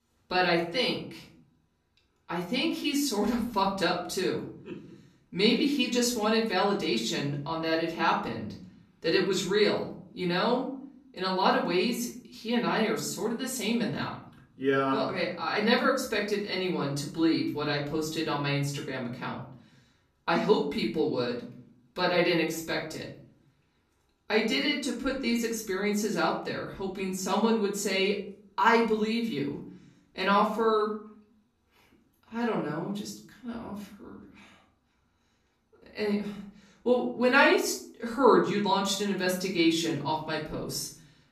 but I think. I think he's sort of fucked up too. Maybe he just wanted validation on that it happened, that it was real. You know, in a lot of ways, he and I are sort of the same in that. Yeah. Okay. I never expected anyone to believe what I posted on my Instagram account. I hope people would, but I didn't expect it. I did it to put these experiences out there, hoping someone would say, I believe you, and offer. I don't know, just kind of off her. Well, when I heard you launched an investigation off my posts